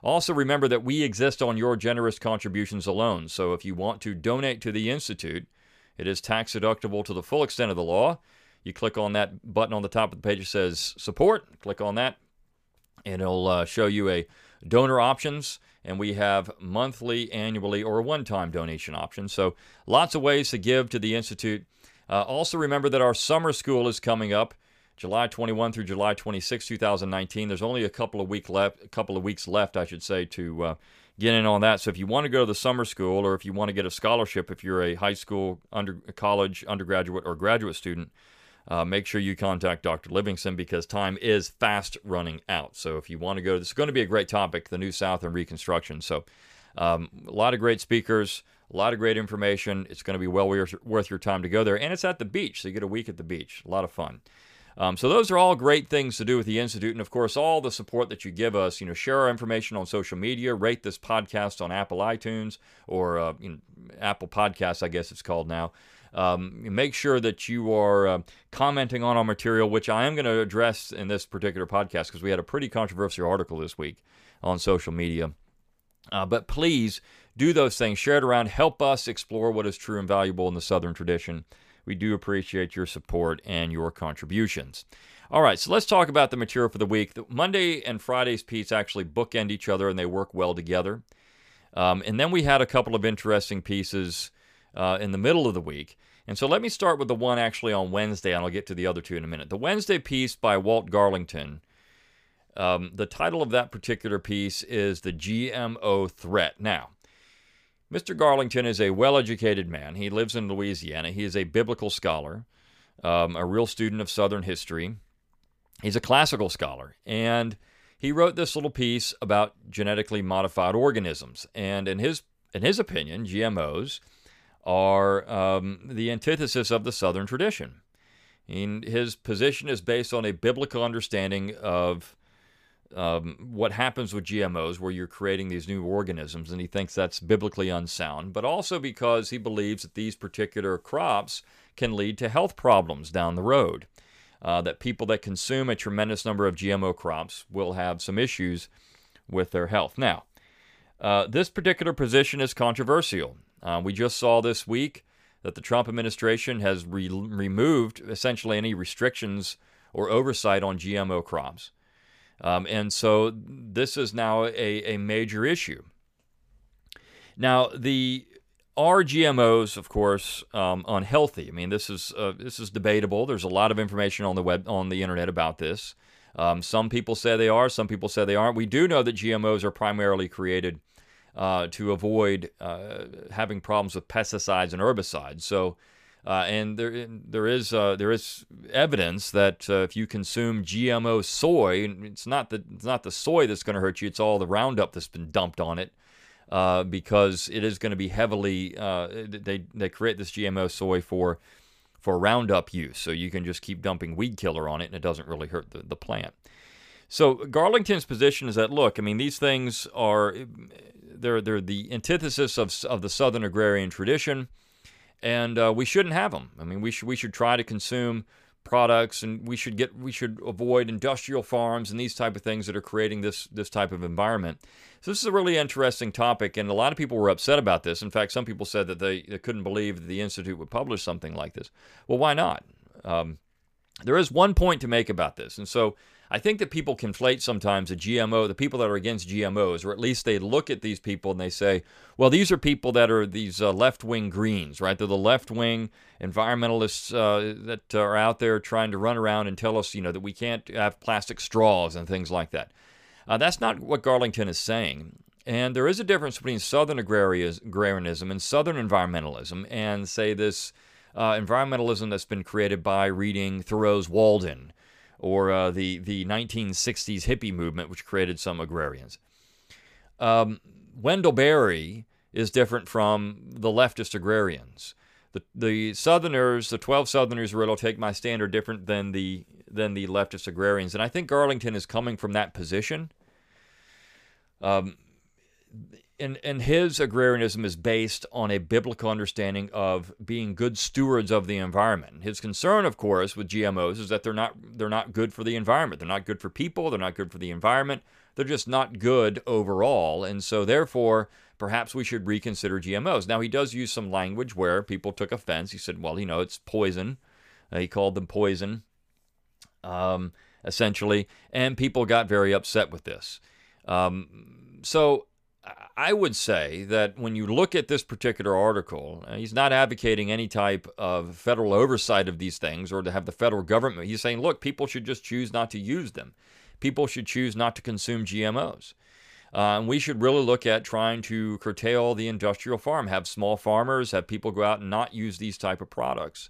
Also, remember that we exist on your generous contributions alone. So if you want to donate to the Institute, it is tax deductible to the full extent of the law. You click on that button on the top of the page that says Support. Click on that, and it'll uh, show you a donor options, and we have monthly, annually, or a one-time donation option. So lots of ways to give to the institute. Uh, also, remember that our summer school is coming up, July 21 through July 26, 2019. There's only a couple of weeks left. A couple of weeks left, I should say, to uh, get in on that. So if you want to go to the summer school, or if you want to get a scholarship, if you're a high school under college undergraduate or graduate student. Uh, make sure you contact Dr. Livingston because time is fast running out. So if you want to go, this is going to be a great topic: the New South and Reconstruction. So, um, a lot of great speakers, a lot of great information. It's going to be well worth your time to go there, and it's at the beach. So you get a week at the beach, a lot of fun. Um, so those are all great things to do with the institute, and of course, all the support that you give us—you know, share our information on social media, rate this podcast on Apple iTunes or uh, you know, Apple Podcasts, I guess it's called now. Um, make sure that you are uh, commenting on our material, which I am going to address in this particular podcast because we had a pretty controversial article this week on social media. Uh, but please do those things, share it around, help us explore what is true and valuable in the Southern tradition. We do appreciate your support and your contributions. All right, so let's talk about the material for the week. The Monday and Friday's piece actually bookend each other and they work well together. Um, and then we had a couple of interesting pieces. Uh, in the middle of the week, and so let me start with the one actually on Wednesday, and I'll get to the other two in a minute. The Wednesday piece by Walt Garlington. Um, the title of that particular piece is "The GMO Threat." Now, Mister Garlington is a well-educated man. He lives in Louisiana. He is a biblical scholar, um, a real student of Southern history. He's a classical scholar, and he wrote this little piece about genetically modified organisms. And in his in his opinion, GMOs. Are um, the antithesis of the Southern tradition. And his position is based on a biblical understanding of um, what happens with GMOs where you're creating these new organisms, and he thinks that's biblically unsound, but also because he believes that these particular crops can lead to health problems down the road, uh, that people that consume a tremendous number of GMO crops will have some issues with their health. Now, uh, this particular position is controversial. Uh, we just saw this week that the Trump administration has re- removed essentially any restrictions or oversight on GMO crops. Um, and so this is now a, a major issue. Now the are GMOs, of course, um, unhealthy? I mean this is uh, this is debatable. There's a lot of information on the web on the internet about this. Um, some people say they are, some people say they aren't. We do know that GMOs are primarily created. Uh, to avoid uh, having problems with pesticides and herbicides. So, uh, and there, there is, uh, there is evidence that uh, if you consume GMO soy, it's not the, it's not the soy that's going to hurt you. It's all the Roundup that's been dumped on it, uh, because it is going to be heavily. Uh, they, they create this GMO soy for, for Roundup use. So you can just keep dumping weed killer on it, and it doesn't really hurt the, the plant. So Garlington's position is that look, I mean, these things are. They're, they're the antithesis of, of the southern agrarian tradition, and uh, we shouldn't have them. I mean, we should we should try to consume products and we should get we should avoid industrial farms and these type of things that are creating this this type of environment. So this is a really interesting topic and a lot of people were upset about this. In fact, some people said that they, they couldn't believe that the institute would publish something like this. Well, why not? Um, there is one point to make about this. and so, I think that people conflate sometimes the GMO. The people that are against GMOs, or at least they look at these people and they say, "Well, these are people that are these uh, left wing greens, right? They're the left wing environmentalists uh, that are out there trying to run around and tell us, you know, that we can't have plastic straws and things like that." Uh, that's not what Garlington is saying, and there is a difference between Southern Agrarianism and Southern environmentalism and say this uh, environmentalism that's been created by reading Thoreau's Walden. Or uh, the the 1960s hippie movement, which created some agrarians. Um, Wendell Berry is different from the leftist agrarians. The, the Southerners, the Twelve Southerners, will take my standard different than the than the leftist agrarians, and I think Garlington is coming from that position. Um, th- and, and his agrarianism is based on a biblical understanding of being good stewards of the environment. His concern, of course, with GMOs is that they're not they're not good for the environment. They're not good for people. They're not good for the environment. They're just not good overall. And so, therefore, perhaps we should reconsider GMOs. Now, he does use some language where people took offense. He said, "Well, you know, it's poison." And he called them poison, um, essentially, and people got very upset with this. Um, so i would say that when you look at this particular article, he's not advocating any type of federal oversight of these things or to have the federal government. he's saying, look, people should just choose not to use them. people should choose not to consume gmos. Uh, and we should really look at trying to curtail the industrial farm, have small farmers, have people go out and not use these type of products